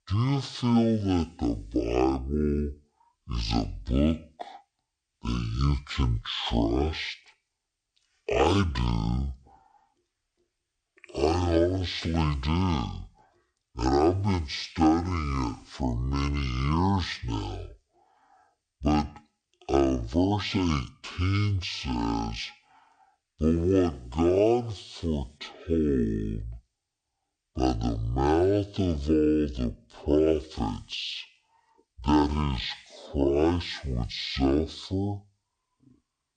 Do you feel that the Bible is a book that you can trust? I do. I honestly do. And I've been studying it for many years now. But uh, verse 18 says But what God foretold by the mouth of all the prophets that his Christ would suffer,